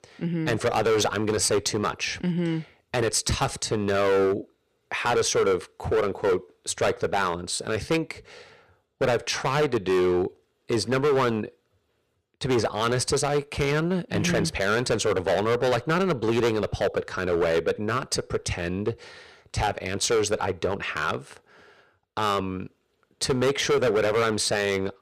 mm-hmm. and for others, I'm going to say too much, mm-hmm. and it's tough to know how to sort of quote unquote strike the balance, and I think. What I've tried to do is number one, to be as honest as I can and mm-hmm. transparent and sort of vulnerable, like not in a bleeding in the pulpit kind of way, but not to pretend to have answers that I don't have. Um, to make sure that whatever I'm saying,